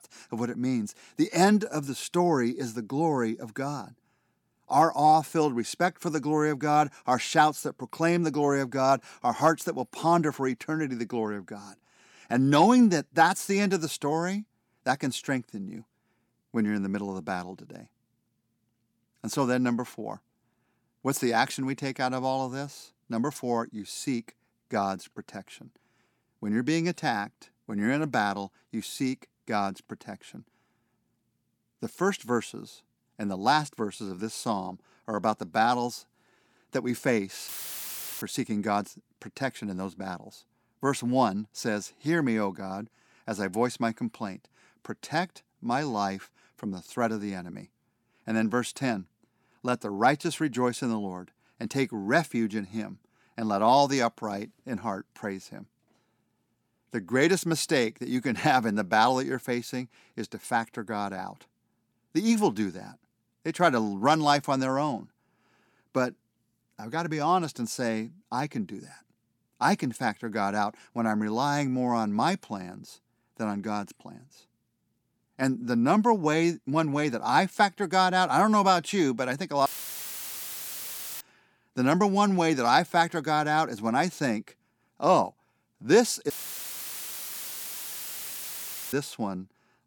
of what it means. The end of the story is the glory of God. Our awe-filled respect for the glory of God, our shouts that proclaim the glory of God, our hearts that will ponder for eternity the glory of God. And knowing that that's the end of the story, that can strengthen you when you're in the middle of the battle today. And so then number 4. What's the action we take out of all of this? Number 4, you seek God's protection. When you're being attacked, when you're in a battle, you seek God's protection. The first verses and the last verses of this psalm are about the battles that we face for seeking God's protection in those battles. Verse 1 says, Hear me, O God, as I voice my complaint. Protect my life from the threat of the enemy. And then verse 10 Let the righteous rejoice in the Lord and take refuge in him. And let all the upright in heart praise him. The greatest mistake that you can have in the battle that you're facing is to factor God out. The evil do that, they try to run life on their own. But I've got to be honest and say, I can do that. I can factor God out when I'm relying more on my plans than on God's plans. And the number way, one way that I factor God out, I don't know about you, but I think a lot The number one way that I factor God out is when I think, oh, this is this one